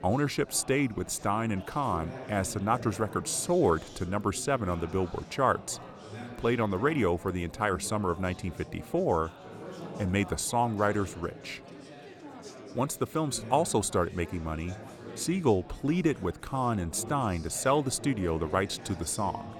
ownership stayed with Stein and Kahn as Sinatra's record soared to number 7 on the Billboard charts played on the radio for the entire summer of 1954 and made the songwriters rich. Once the films also started making money Siegel pleaded with Kahn and Stein to sell the studio the rights to the song.